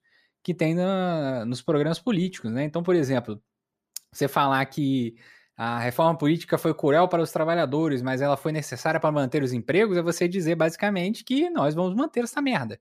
que tem na, nos programas políticos, né? Então, por exemplo, você falar que a reforma política foi cruel para os trabalhadores, mas ela foi necessária para manter os empregos, é você dizer basicamente que nós vamos manter essa merda,